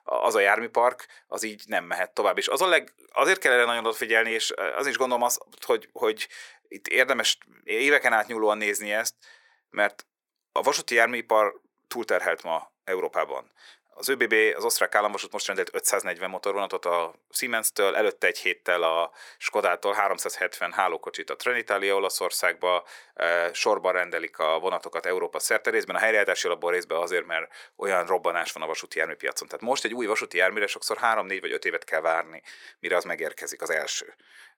az a járműpark, az így nem mehet tovább. És az a leg, azért kellene nagyon odafigyelni, és az is gondolom az, hogy, hogy itt érdemes éveken átnyúlóan nézni ezt, mert a vasúti járműipar túlterhelt ma Európában. Az ÖBB, az osztrák államvasút most rendelt 540 motorvonatot a Siemens-től, előtte egy héttel a Skodától 370 hálókocsit a Trenitalia Olaszországba, sorban rendelik a vonatokat Európa szerte részben, a helyreállítási alapból részben azért, mert olyan robbanás van a vasúti járműpiacon. Tehát most egy új vasúti járműre sokszor 3-4 vagy 5 évet kell várni, mire az megérkezik az első.